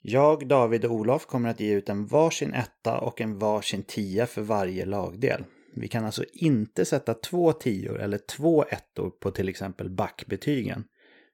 Jag, David och Olof kommer att ge ut en varsin etta och en varsin tia för varje lagdel. Vi kan alltså inte sätta två tior eller två ettor på till exempel backbetygen.